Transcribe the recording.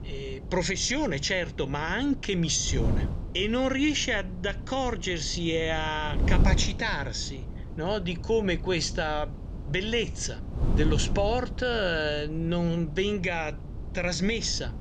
professione, certo, ma anche missione. E non riesce ad accorgersi e a capacitarsi. No, di come questa bellezza dello sport non venga trasmessa